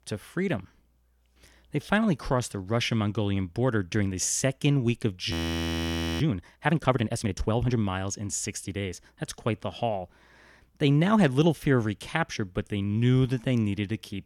to freedom. They finally crossed the Russian Mongolian border during the second week of June, having covered an estimated 1,200 miles in 60 days. That's quite the haul they now had little fear of recapture but they knew that they needed to keep